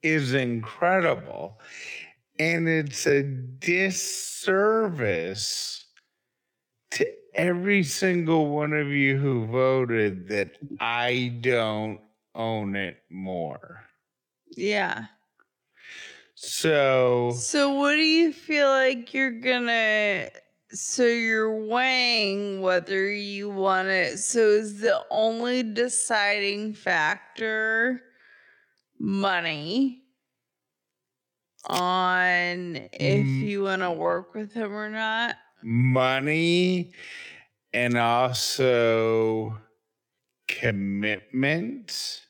is incredible. And it's a disservice to every single one of you who voted that I don't own it more. Yeah so so what do you feel like you're gonna so you're weighing whether you want it so is the only deciding factor money on if you want to work with him or not money and also commitment